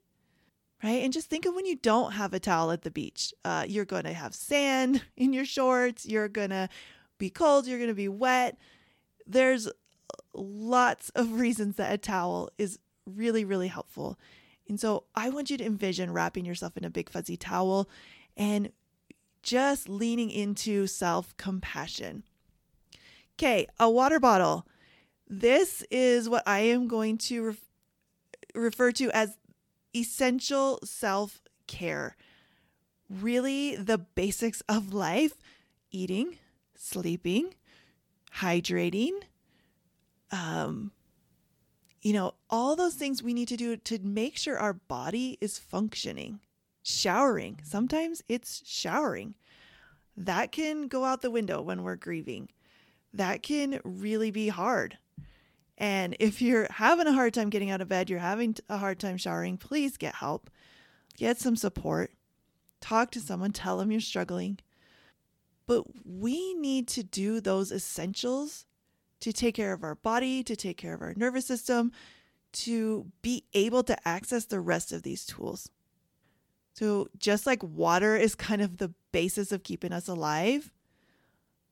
Right. And just think of when you don't have a towel at the beach. Uh, you're going to have sand in your shorts. You're going to be cold. You're going to be wet. There's lots of reasons that a towel is really, really helpful. And so I want you to envision wrapping yourself in a big, fuzzy towel and just leaning into self compassion. Okay. A water bottle. This is what I am going to re- refer to as. Essential self care, really the basics of life, eating, sleeping, hydrating, um, you know, all those things we need to do to make sure our body is functioning. Showering, sometimes it's showering. That can go out the window when we're grieving, that can really be hard. And if you're having a hard time getting out of bed, you're having a hard time showering, please get help, get some support, talk to someone, tell them you're struggling. But we need to do those essentials to take care of our body, to take care of our nervous system, to be able to access the rest of these tools. So, just like water is kind of the basis of keeping us alive